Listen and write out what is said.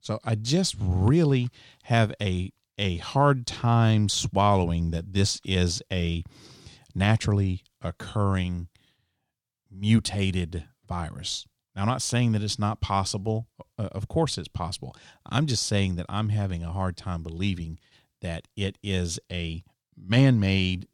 so I just really have a a hard time swallowing that this is a naturally occurring mutated virus. Now I'm not saying that it's not possible, uh, of course it's possible. I'm just saying that I'm having a hard time believing that it is a Man-made